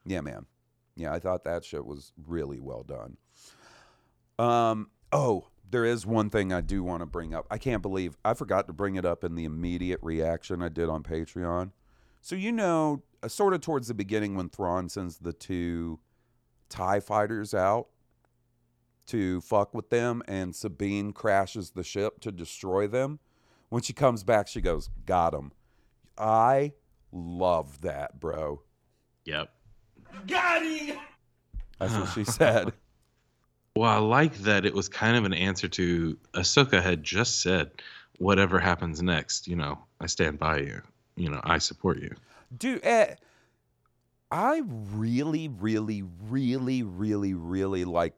Yeah, man. Yeah, I thought that shit was really well done. Um, oh, there is one thing I do want to bring up. I can't believe I forgot to bring it up in the immediate reaction I did on Patreon. So you know, sort of towards the beginning when Thrawn sends the two Tie fighters out to fuck with them, and Sabine crashes the ship to destroy them. When she comes back, she goes, "Got him." I love that, bro. Yep. That's what she said. well, I like that it was kind of an answer to Ahsoka had just said, whatever happens next, you know, I stand by you. You know, I support you. Dude, eh, I really, really, really, really, really like